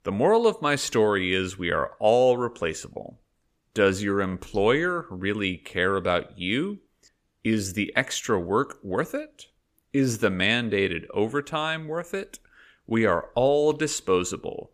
The moral of my story is we are all replaceable. Does your employer really care about you? Is the extra work worth it? Is the mandated overtime worth it? We are all disposable.